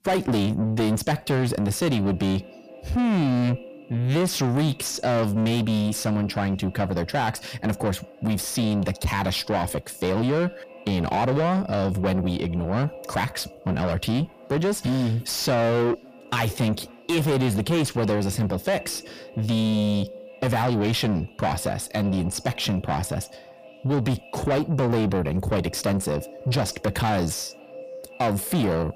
rightly the inspectors and the city would be Hmm, this reeks of maybe someone trying to cover their tracks. And of course, we've seen the catastrophic failure in Ottawa of when we ignore cracks on LRT bridges. Mm. So I think if it is the case where there's a simple fix, the evaluation process and the inspection process will be quite belabored and quite extensive just because of fear